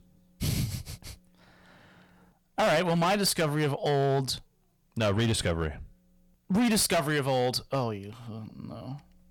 All right. Well, my discovery of old no, rediscovery. Rediscovery of old. Oh, you oh, no.